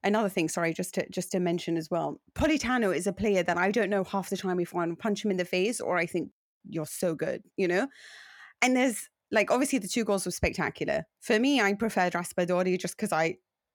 Another thing, sorry, just to just to mention as well. Politano is a player that I don't know half the time if to punch him in the face, or I think you're so good, you know? And there's like obviously the two goals were spectacular. For me, I preferred Raspadori just because I